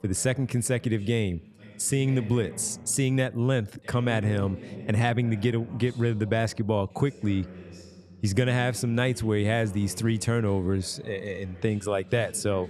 the second consecutive game Seeing the blitz, seeing that length come at him, and having to get a, get rid of the basketball quickly, he's going to have some nights where he has these three turnovers and things like that. So,